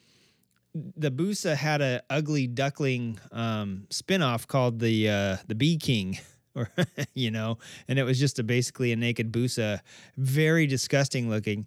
the Busa had an ugly duckling um spin off called the uh the Bee King, or you know, and it was just a basically a naked Busa, very disgusting looking.